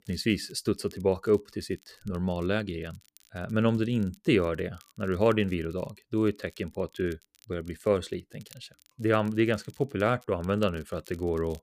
studsa tillbaka upp till sitt normalläge igen. Men om den inte gör det när du har din vilodag, då är det ett tecken på att du börjar bli för sliten kanske. Det är ganska populärt att använda nu för att det går att